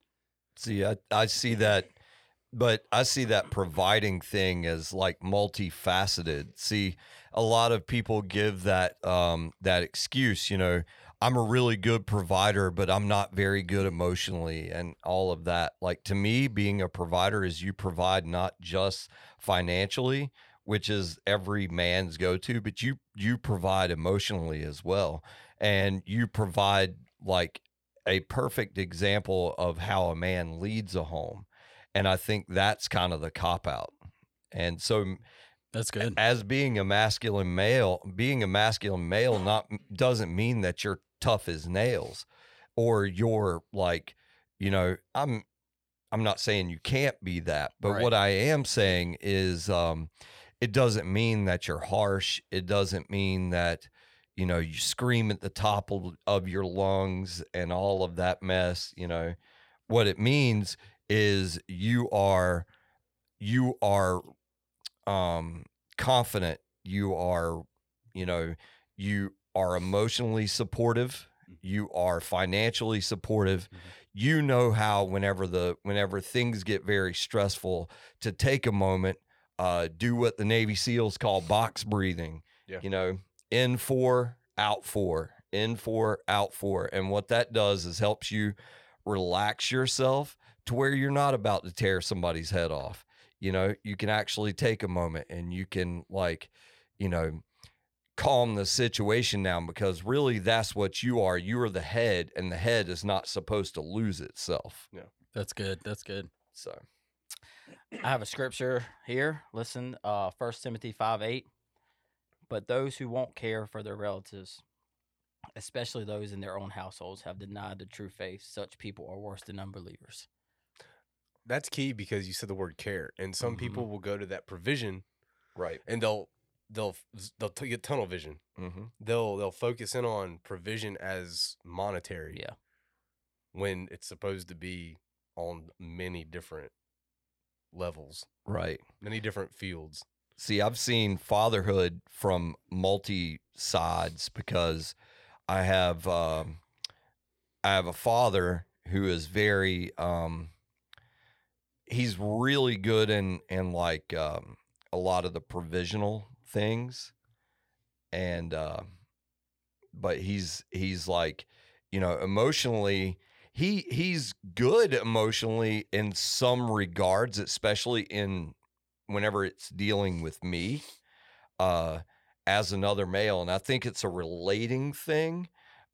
see i, I see that but i see that providing thing as like multifaceted see a lot of people give that um that excuse you know i'm a really good provider but i'm not very good emotionally and all of that like to me being a provider is you provide not just financially which is every man's go to but you you provide emotionally as well and you provide like a perfect example of how a man leads a home and i think that's kind of the cop out. and so that's good. as being a masculine male, being a masculine male not doesn't mean that you're tough as nails or you're like, you know, i'm i'm not saying you can't be that, but right. what i am saying is um it doesn't mean that you're harsh, it doesn't mean that you know, you scream at the top of, of your lungs and all of that mess, you know. what it means is you are you are um, confident you are you know you are emotionally supportive mm-hmm. you are financially supportive mm-hmm. you know how whenever the whenever things get very stressful to take a moment uh, do what the Navy seals call box breathing yeah. you know in four out for in for out for and what that does is helps you relax yourself to where you're not about to tear somebody's head off you know you can actually take a moment and you can like you know calm the situation down because really that's what you are you are the head and the head is not supposed to lose itself yeah that's good that's good so i have a scripture here listen uh first timothy 5 8 but those who won't care for their relatives Especially those in their own households have denied the true faith. Such people are worse than unbelievers. That's key because you said the word care, and some mm-hmm. people will go to that provision, right? And they'll they'll they'll t- get tunnel vision. Mm-hmm. They'll they'll focus in on provision as monetary, yeah, when it's supposed to be on many different levels, right? Many different fields. See, I've seen fatherhood from multi sides because. I have uh, I have a father who is very um he's really good in in like um, a lot of the provisional things and uh, but he's he's like you know emotionally he he's good emotionally in some regards especially in whenever it's dealing with me uh. As another male, and I think it's a relating thing,